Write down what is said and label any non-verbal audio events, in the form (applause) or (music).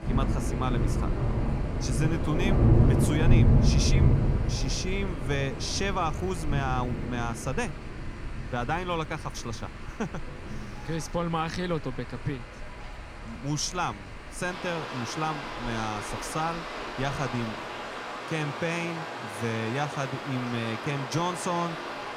כמעט חסימה למשחק. שזה נתונים מצוינים, 60, 67% מה, מהשדה, ועדיין לא לקח אף שלושה. כאילו, (laughs) ספול מאכיל אותו בכפית. מושלם, סנטר מושלם מהספסל, יחד עם קם פיין ויחד עם קם ג'ונסון,